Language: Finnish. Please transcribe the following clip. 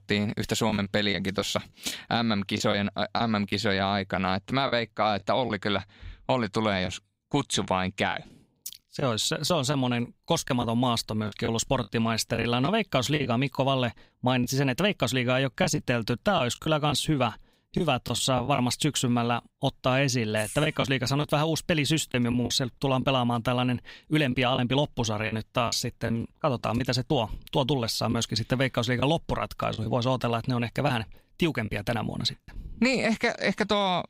yhtä Suomen peliäkin tuossa MM-kisojen, MM-kisojen aikana. Että mä veikkaan, että Olli kyllä, Olli tulee, jos kutsu vain käy. Se, olisi, se on semmoinen koskematon maasto myöskin ollut sporttimaisterilla. No Veikkausliiga, Mikko Valle mainitsi sen, että veikkausliigaa ei ole käsitelty. Tämä olisi kyllä myös hyvä, hyvä tuossa varmasti syksymällä ottaa esille. Että Veikkausliiga on nyt vähän uusi pelisysteemi, muun muassa tullaan pelaamaan tällainen ylempi ja alempi loppusarja nyt taas sitten. Katsotaan, mitä se tuo, tuo tullessaan myöskin sitten Veikkausliigan loppuratkaisuihin. Voisi odotella että ne on ehkä vähän tiukempia tänä vuonna sitten. Niin, ehkä, ehkä tuo